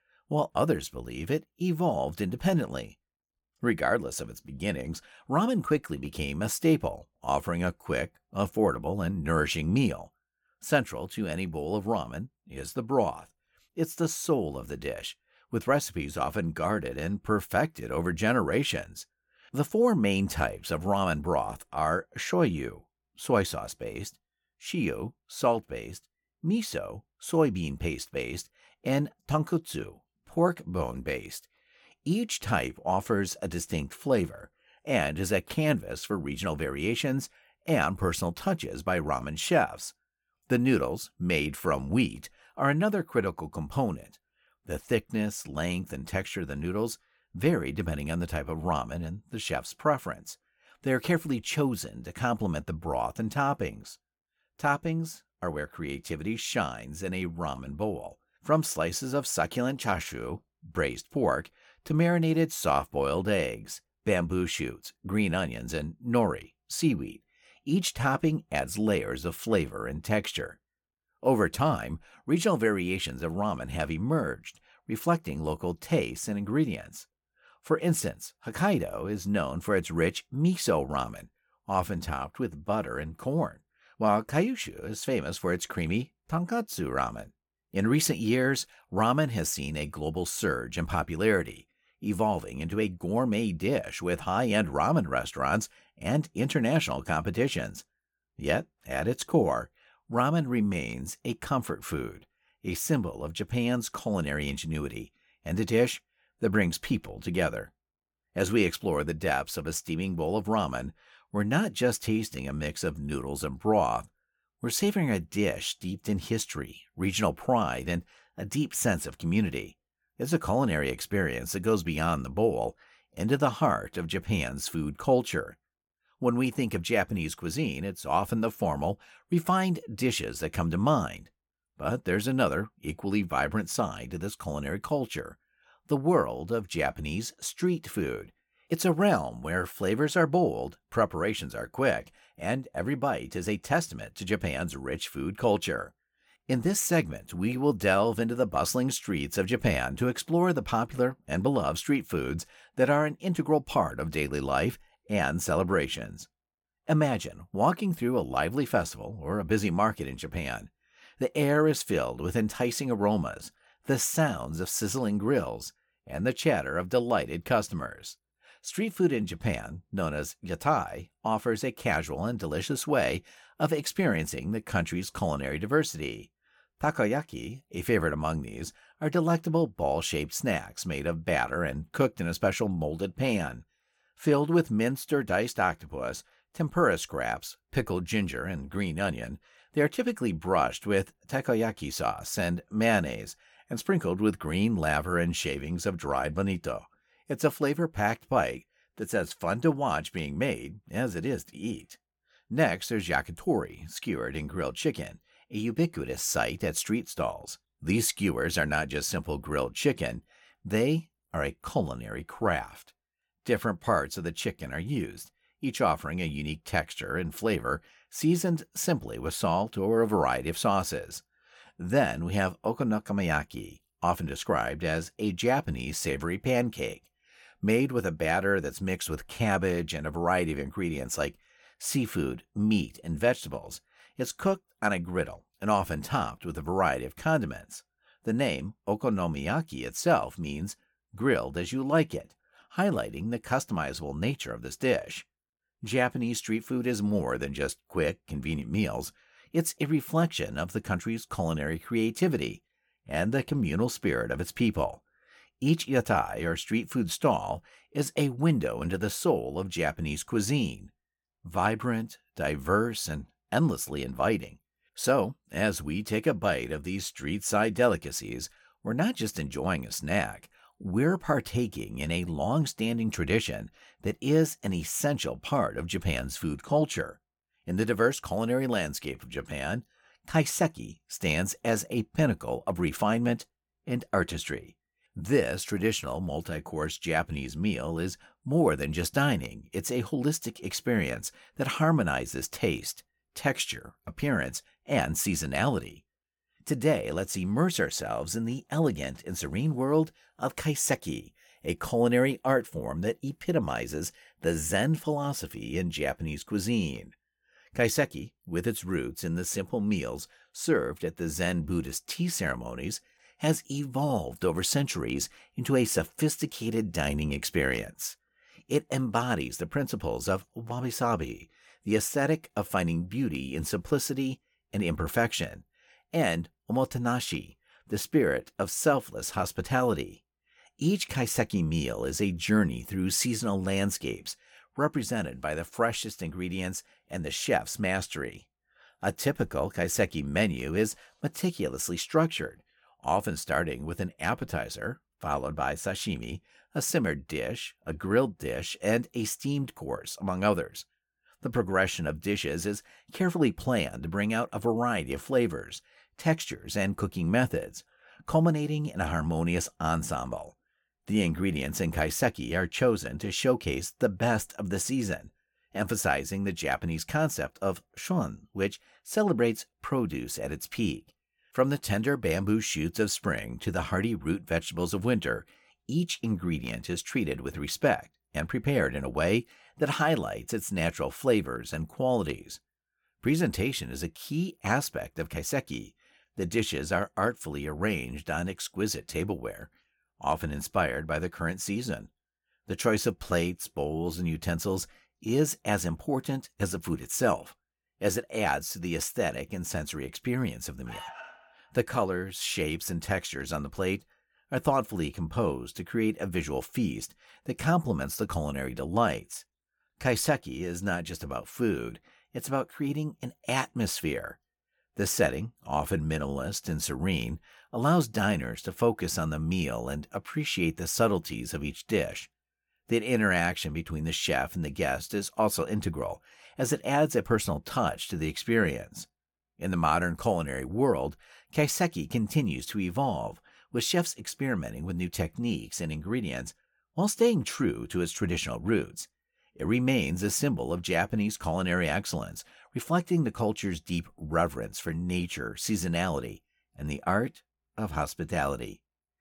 while others believe it evolved independently. Regardless of its beginnings, ramen quickly became a staple, offering a quick, affordable, and nourishing meal. Central to any bowl of ramen is the broth. It's the soul of the dish, with recipes often guarded and perfected over generations. The four main types of ramen broth are shoyu, soy sauce-based, shio, salt-based, miso, soybean paste-based, and tonkotsu, pork bone-based. Each type offers a distinct flavor and is a canvas for regional variations and personal touches by ramen chefs. The noodles, made from wheat, are another critical component. The thickness, length, and texture of the noodles vary depending on the type of ramen and the chef's preference. They are carefully chosen to complement the broth and toppings. Toppings are where creativity shines in a ramen bowl, from slices of succulent chashu, braised pork, to marinated soft-boiled eggs, bamboo shoots, green onions, and nori seaweed, each topping adds layers of flavor and texture. Over time, regional variations of ramen have emerged, reflecting local tastes and ingredients. For instance, Hokkaido is known for its rich miso ramen, often topped with butter and corn, while Kyushu is famous for its creamy tonkatsu ramen. In recent years, ramen has seen a global surge in popularity. Evolving into a gourmet dish with high end ramen restaurants and international competitions. Yet, at its core, ramen remains a comfort food, a symbol of Japan's culinary ingenuity, and a dish that brings people together. As we explore the depths of a steaming bowl of ramen, we're not just tasting a mix of noodles and broth, we're savoring a dish steeped in history, regional pride, and a deep sense of community. It's a culinary experience that goes beyond the bowl into the heart of Japan's food culture. When we think of Japanese cuisine, it's often the formal, refined dishes that come to mind, but there's another equally vibrant side to this culinary culture, the world of Japanese street food. It's a realm where flavors are bold, preparations are quick, and every bite is a testament to Japan's rich food culture. In this segment, we will delve into the bustling streets of Japan to explore the popular and beloved street foods that are an integral part of daily life and celebrations. Imagine walking through a lively festival or a busy market in Japan. The air is filled with enticing aromas, the sounds of sizzling grills, and the chatter of delighted customers. Street food in Japan, known as yatai, offers a casual and delicious way of experiencing the country's culinary diversity. Takoyaki, a favorite among these, are delectable ball-shaped snacks made of batter and cooked in a special molded pan, filled with minced or diced octopus, tempura scraps, pickled ginger, and green onion. They are typically brushed with takoyaki sauce and mayonnaise and sprinkled with green laver and shavings of dried bonito. It's a flavor-packed bite that's as fun to watch being made as it is to eat. Next, there's yakitori, skewered and grilled chicken a ubiquitous sight at street stalls these skewers are not just simple grilled chicken they are a culinary craft different parts of the chicken are used each offering a unique texture and flavor seasoned simply with salt or a variety of sauces then we have okonomiyaki often described as a japanese savory pancake made with a batter that's mixed with cabbage and a variety of ingredients like seafood meat and vegetables is cooked on a griddle and often topped with a variety of condiments. The name Okonomiyaki itself means grilled as you like it, highlighting the customizable nature of this dish. Japanese street food is more than just quick, convenient meals, it's a reflection of the country's culinary creativity and the communal spirit of its people. Each yatai or street food stall is a window into the soul of Japanese cuisine. Vibrant, diverse, and Endlessly inviting. So, as we take a bite of these street side delicacies, we're not just enjoying a snack, we're partaking in a long standing tradition that is an essential part of Japan's food culture. In the diverse culinary landscape of Japan, kaiseki stands as a pinnacle of refinement and artistry. This traditional multi course Japanese meal is more than just dining, it's a holistic experience that harmonizes taste. Texture, appearance, and seasonality. Today, let's immerse ourselves in the elegant and serene world of Kaiseki, a culinary art form that epitomizes the Zen philosophy in Japanese cuisine. Kaiseki, with its roots in the simple meals served at the Zen Buddhist tea ceremonies, has evolved over centuries into a sophisticated dining experience. It embodies the principles of Wabi Sabi. The aesthetic of finding beauty in simplicity and imperfection, and omotenashi, the spirit of selfless hospitality. Each kaiseki meal is a journey through seasonal landscapes, represented by the freshest ingredients and the chef's mastery. A typical kaiseki menu is meticulously structured, often starting with an appetizer, followed by sashimi, a simmered dish, a grilled dish, and a steamed course, among others. The progression of dishes is carefully planned to bring out a variety of flavors, textures, and cooking methods, culminating in a harmonious ensemble. The ingredients in kaiseki are chosen to showcase the best of the season, emphasizing the Japanese concept of shun, which celebrates produce at its peak. From the tender bamboo shoots of spring to the hearty root vegetables of winter, each ingredient is treated with respect. And prepared in a way that highlights its natural flavors and qualities. Presentation is a key aspect of kaiseki. The dishes are artfully arranged on exquisite tableware, often inspired by the current season. The choice of plates, bowls, and utensils is as important as the food itself, as it adds to the aesthetic and sensory experience of the meal. The colors, shapes, and textures on the plate. Are thoughtfully composed to create a visual feast that complements the culinary delights. Kaiseki is not just about food, it's about creating an atmosphere. The setting, often minimalist and serene, allows diners to focus on the meal and appreciate the subtleties of each dish. The interaction between the chef and the guest is also integral, as it adds a personal touch to the experience. In the modern culinary world, Kaiseki continues to evolve. With chefs experimenting with new techniques and ingredients while staying true to its traditional roots, it remains a symbol of Japanese culinary excellence, reflecting the culture's deep reverence for nature, seasonality, and the art of hospitality.